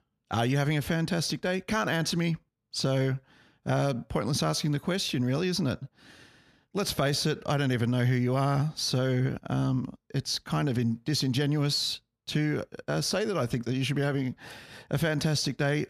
Are you having a fantastic day? Can't answer me. So, uh, pointless asking the question, really, isn't it? Let's face it, I don't even know who you are. So, um, it's kind of in- disingenuous. To uh, say that I think that you should be having a fantastic day.